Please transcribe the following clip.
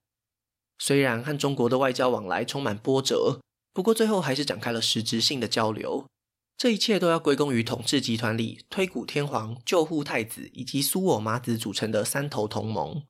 虽然和中国的外交往来充满波折，不过最后还是展开了实质性的交流。这一切都要归功于统治集团里推古天皇、救护太子以及苏我麻子组成的三头同盟